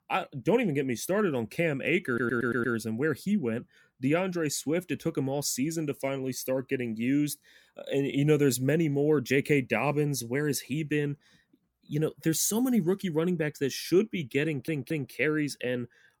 I don't even get me started on cam akers and where he went deandre swift it took him all season to finally start getting used and you know there's many more jk dobbins where has he been you know there's so many rookie running backs that should be getting carries and